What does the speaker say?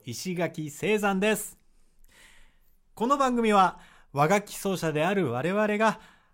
、石垣聖山です。この番組は、和楽器奏者である我々が、二